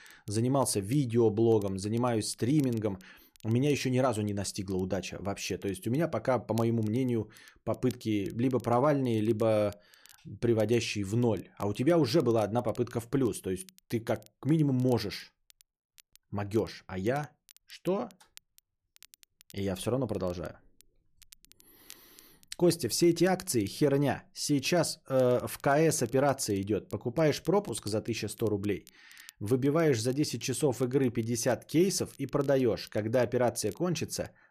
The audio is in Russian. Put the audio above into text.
занимался видеоблогом, занимаюсь стримингом, у меня еще ни разу не настигла удача вообще, то есть у меня пока, по моему мнению, попытки либо провальные, либо приводящие в ноль, а у тебя уже была одна попытка в плюс, то есть ты как минимум можешь Магеш, а я? Что? Я все равно продолжаю. Костя, все эти акции, херня. Сейчас э, в КС операция идет. Покупаешь пропуск за 1100 рублей. Выбиваешь за 10 часов игры 50 кейсов и продаешь, когда операция кончится,